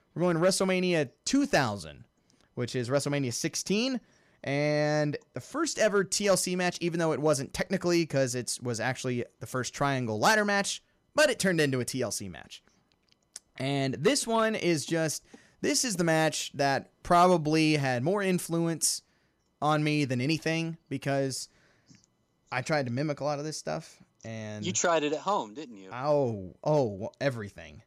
We're going to WrestleMania 2000, which is WrestleMania 16. And the first ever TLC match, even though it wasn't technically because it was actually the first triangle ladder match, but it turned into a TLC match. And this one is just this is the match that probably had more influence on me than anything because i tried to mimic a lot of this stuff and you tried it at home didn't you oh oh, everything